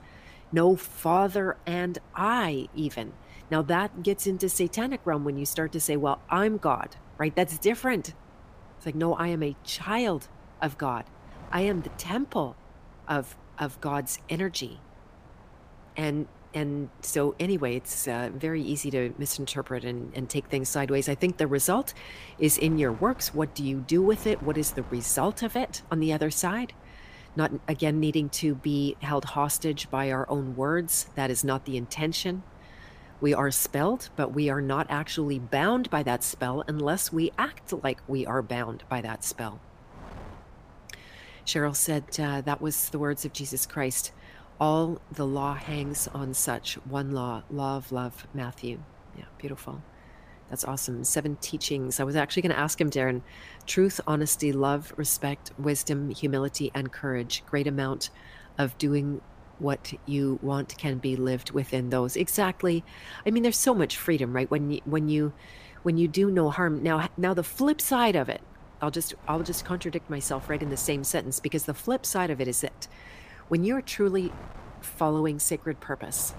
no father and i even now that gets into satanic realm when you start to say well i'm god right that's different it's like no i am a child of god i am the temple of of god's energy and and so anyway it's uh, very easy to misinterpret and and take things sideways i think the result is in your works what do you do with it what is the result of it on the other side not again needing to be held hostage by our own words. That is not the intention. We are spelled, but we are not actually bound by that spell unless we act like we are bound by that spell. Cheryl said uh, that was the words of Jesus Christ. All the law hangs on such one law love, love, Matthew. Yeah, beautiful. That's awesome. Seven teachings. I was actually going to ask him, Darren: Truth, honesty, love, respect, wisdom, humility, and courage. Great amount of doing what you want can be lived within those. Exactly. I mean, there's so much freedom, right? When you when you when you do no harm. Now, now the flip side of it, I'll just I'll just contradict myself right in the same sentence because the flip side of it is that when you're truly following sacred purpose,